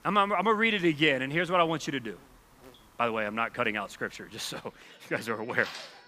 I'm, I'm, I'm going to read it again, and here's what I want you to do by the way, i'm not cutting out scripture just so you guys are aware.